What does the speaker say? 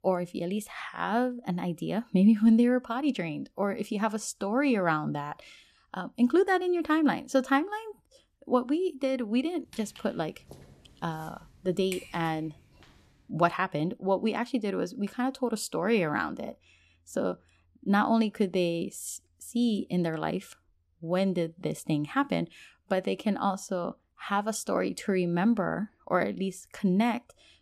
or if you at least have an idea maybe when they were potty trained or if you have a story around that uh, include that in your timeline so timeline what we did we didn't just put like uh, the date and what happened what we actually did was we kind of told a story around it so not only could they s- see in their life when did this thing happen but they can also have a story to remember or at least connect